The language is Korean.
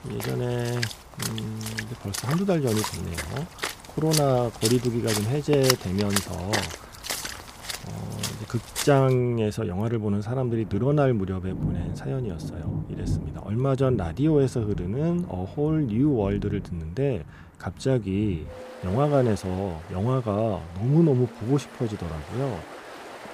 예전에 음~ 벌써 한두 달 전이 됐네요 코로나 거리두기가 좀 해제되면서 어 이제 극장에서 영화를 보는 사람들이 늘어날 무렵에 보낸 사연이었어요. 이랬습니다. 얼마 전 라디오에서 흐르는 어홀 뉴 월드를 듣는데 갑자기 영화관에서 영화가 너무 너무 보고 싶어지더라고요.